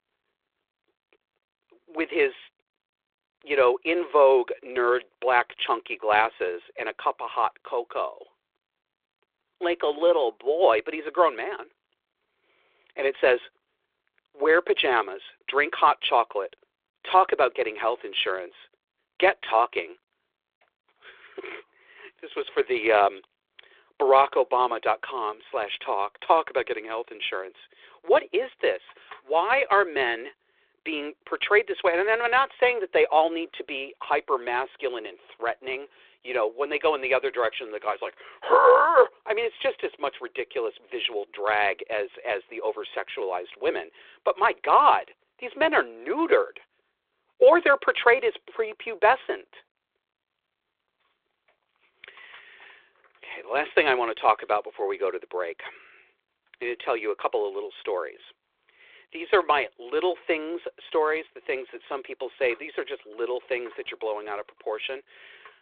with his. You know, in vogue, nerd black chunky glasses and a cup of hot cocoa. Like a little boy, but he's a grown man. And it says wear pajamas, drink hot chocolate, talk about getting health insurance, get talking. this was for the um, barackobama.com slash talk. Talk about getting health insurance. What is this? Why are men. Being portrayed this way. And I'm not saying that they all need to be hyper masculine and threatening. You know, when they go in the other direction, the guy's like, Hur! I mean, it's just as much ridiculous visual drag as as the oversexualized women. But my God, these men are neutered. Or they're portrayed as prepubescent. Okay, the last thing I want to talk about before we go to the break. I need to tell you a couple of little stories. These are my little things stories, the things that some people say, these are just little things that you're blowing out of proportion.